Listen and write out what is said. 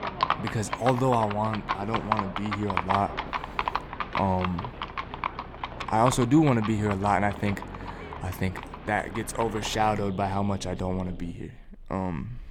Because although I want I don't want to be here a lot, um I also do want to be here a lot and I think I think that gets overshadowed by how much I don't want to be here. Um